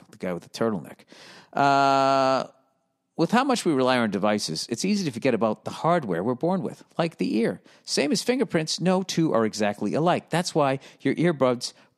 the guy with the turtleneck uh, with how much we rely on devices it 's easy to forget about the hardware we 're born with, like the ear, same as fingerprints, no two are exactly alike that 's why your earbuds.